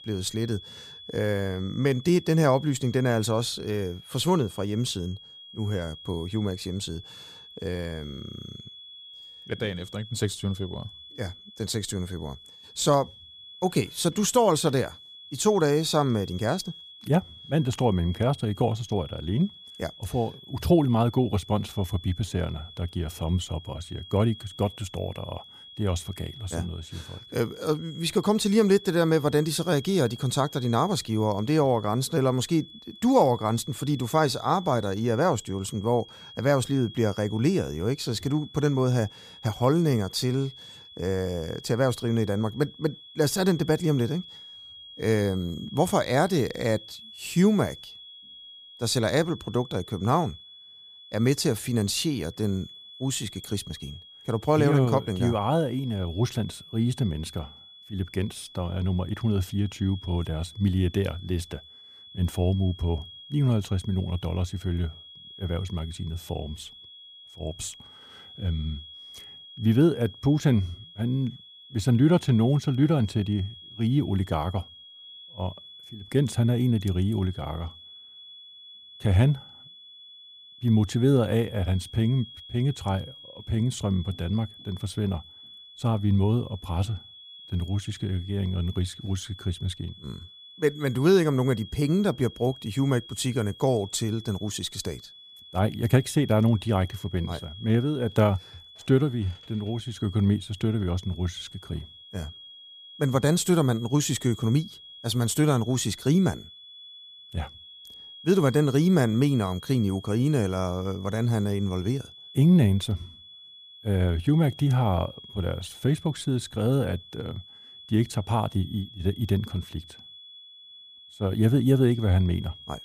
blevet slettet. Øh, men det, den her oplysning, den er altså også øh, forsvundet fra hjemmesiden, nu her på Humax hjemmeside. Den øh, dagen efter, ikke? Den 26. februar. Ja, den 26. februar. Så, okay. Så du står altså der i to dage sammen med din kæreste. Ja, mand, der står med min kæreste, i går så står jeg der alene. Ja. Og får utrolig meget god respons fra forbipasserende, der giver thumbs up og siger, godt, godt du står der, og det er også for galt, og sådan ja. noget, siger folk. Øh, og vi skal jo komme til lige om lidt det der med, hvordan de så reagerer, de kontakter dine arbejdsgiver, om det er over grænsen, eller måske du er over grænsen, fordi du faktisk arbejder i Erhvervsstyrelsen, hvor erhvervslivet bliver reguleret jo, ikke? Så skal du på den måde have, have holdninger til, øh, til erhvervsdrivende i Danmark. Men, men lad os tage den debat lige om lidt, ikke? Øhm, hvorfor er det, at Humac, der sælger Apple-produkter i København, er med til at finansiere den russiske krigsmaskine? Kan du prøve at lave de en kobling? Det er der? jo ejet af en af Ruslands rigeste mennesker, Philip Gens, der er nummer 124 på deres milliardærliste, med en formue på 950 millioner dollars ifølge erhvervsmagasinet Forms. Forbes. Øhm, vi ved, at Putin, han, hvis han lytter til nogen, så lytter han til de rige oligarker og Philip Gens, han er en af de rige oligarker. Kan han blive motiveret af, at hans penge, pengetræ og pengestrømmen på Danmark den forsvinder, så har vi en måde at presse den russiske regering og den russiske krigsmaskine. Mm. Men, men du ved ikke, om nogle af de penge, der bliver brugt i humac butikkerne går til den russiske stat? Nej, jeg kan ikke se, at der er nogen direkte forbindelser. Men jeg ved, at der støtter vi den russiske økonomi, så støtter vi også den russiske krig. Ja. Men hvordan støtter man den russiske økonomi? Altså man støtter en russisk rigmand. Ja. Ved du hvad den rimand mener om krigen i Ukraine, eller hvordan han er involveret? Ingen anelse. Uh, Humac de har på deres Facebook-side skrevet, at uh, de ikke tager part i, i den konflikt. Så jeg ved, jeg ved ikke, hvad han mener. Nej.